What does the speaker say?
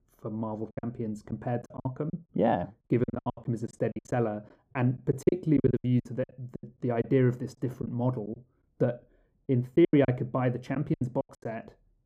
for Marvel Champions compared to Arkham. Yeah. Given that Arkham is a steady seller, and particularly with a view to the, the, the idea of this different model, that in theory, I could buy the Champions box set